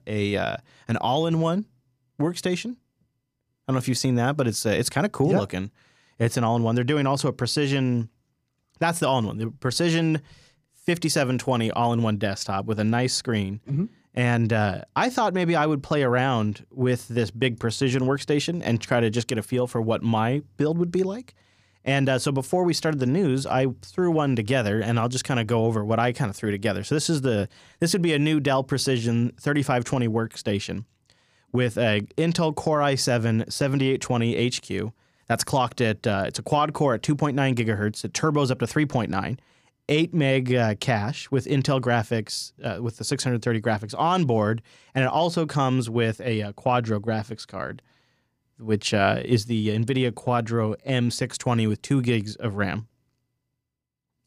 a uh, an all in one workstation. I don't know if you've seen that, but it's uh, it's kind of cool yeah. looking. It's an all in one. They're doing also a precision. That's the all in one. The precision. 5720 all-in-one desktop with a nice screen, mm-hmm. and uh, I thought maybe I would play around with this big precision workstation and try to just get a feel for what my build would be like. And uh, so before we started the news, I threw one together, and I'll just kind of go over what I kind of threw together. So this is the this would be a new Dell Precision 3520 workstation with a Intel Core i7 7820 HQ that's clocked at uh, it's a quad core at 2.9 gigahertz that turbos up to 3.9. 8 meg uh, cache with Intel graphics uh, with the 630 graphics on board, and it also comes with a, a Quadro graphics card, which uh, is the NVIDIA Quadro M620 with 2 gigs of RAM.